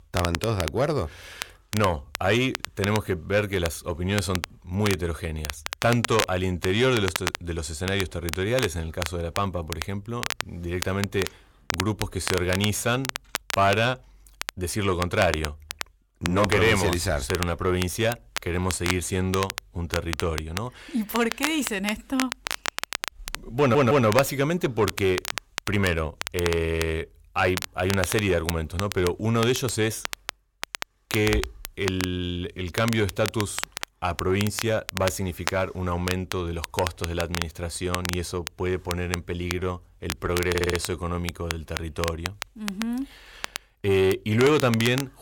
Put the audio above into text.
¿no? eh, todos de acuerdo no ahí tenemos que ver que las opiniones son muy heterogéneas tanto al interior de los, te- de los escenarios territoriales, en el caso de La Pampa, por ejemplo, directamente grupos que se organizan para decir lo contrario. No, no queremos ser una provincia, queremos seguir siendo un territorio. ¿no? ¿Y por qué dicen esto? Bueno, básicamente porque, primero, eh, hay, hay una serie de argumentos, no pero uno de ellos es que el, el cambio de estatus. A provincia va a significar un aumento de los costos de la administración y eso puede poner en peligro el progreso económico del territorio. Uh-huh. Eh, y luego también,